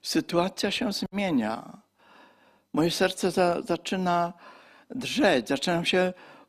sytuacja się zmienia. Moje serce za, zaczyna drżeć, zaczynam się